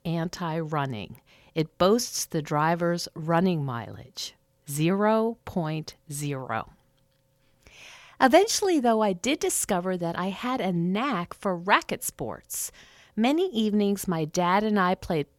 anti running it boasts the driver's running mileage 0.0 eventually though i did discover that i had a knack for racket sports Many evenings, my dad and I played